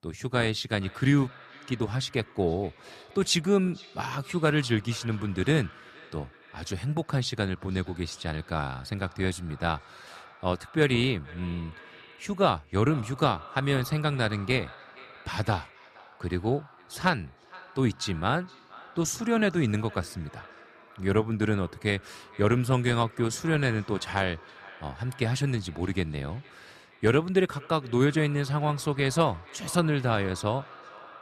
휴가의 시간이 그리웁. 기도하시겠고 또 지금 막 휴가를 즐기시는 분들은 또 아주 행복한 시간을 보내고 계시지 않을까 생각되어집니다. 어, 특별히 음, 휴가 여름 휴가 하면 생각나는 게 바다 그리고 산또 있지만 또 수련회도 있는 것 같습니다. 여러분들은 어떻게 여름 성경 학교 수련회는 또잘 어, 함께 하셨는지 모르겠네요. 여러분들이 각각 놓여져 있는 상황 속에서 최선을 다하여서